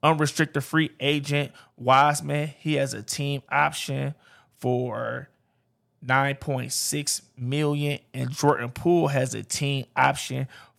Unrestricted free agent Wiseman, he has a team option for 9.6 million. And Jordan Poole has a team option